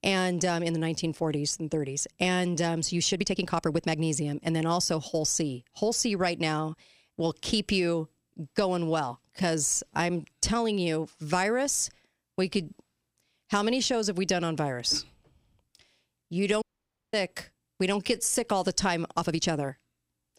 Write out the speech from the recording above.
and um, in the nineteen forties and thirties. And um, so you should be taking copper with magnesium, and then also whole C, whole C right now will keep you going well. Because I'm telling you, virus. We could. How many shows have we done on virus? You don't sick. We don't get sick all the time off of each other.